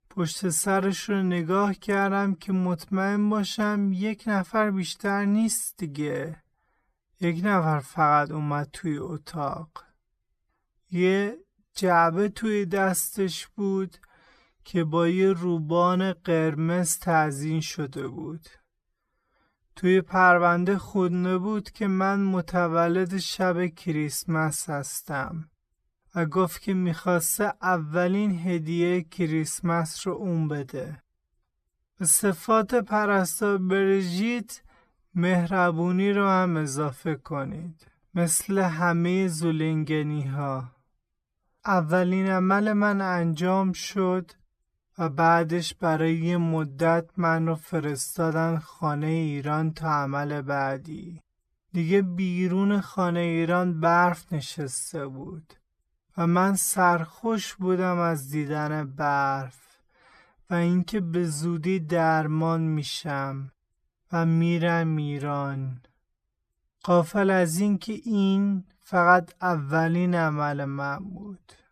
پشت سرش رو نگاه کردم که مطمئن باشم یک نفر بیشتر نیست دیگه. یک نفر فقط اومد توی اتاق. یه جعبه توی دستش بود که با یه روبان قرمز تزیین شده بود. توی پرونده خودنه بود که من متولد شب کریسمس هستم و گفت که میخواسته اولین هدیه کریسمس رو اون بده. صفات پرستا برژیت مهربونی رو هم اضافه کنید. مثل همه زولینگنی ها. اولین عمل من انجام شد و بعدش برای یه مدت من رو فرستادن خانه ایران تا عمل بعدی. دیگه بیرون خانه ایران برف نشسته بود. و من سرخوش بودم از دیدن برف و اینکه به زودی درمان میشم و میرم ایران قافل از اینکه این فقط اولین عمل من بود